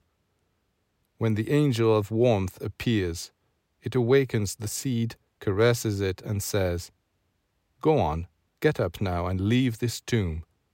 When the angel of warmth appears, it awakens the seed, caresses it, and says, Go on, get up now and leave this tomb.